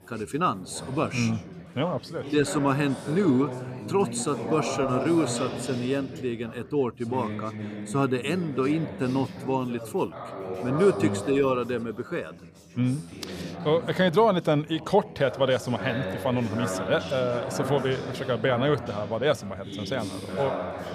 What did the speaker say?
finans och börs. Mm. Ja, absolut. Det som har hänt nu, trots att börsen har rusat sedan egentligen ett år tillbaka, så hade det ändå inte nått vanligt folk. Men nu tycks mm. det göra det med besked. Mm. Och jag kan ju dra en liten i korthet vad det är som har hänt ifall någon har missat det. Eh, så får vi försöka bena ut det här vad det är som har hänt sen senare. Då. Och